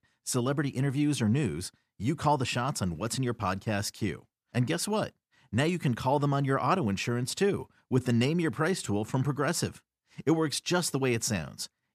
celebrity interviews or news, you call the shots on what's in your podcast queue. And guess what? Now you can call them on your auto insurance too with the Name Your Price tool from Progressive. It works just the way it sounds.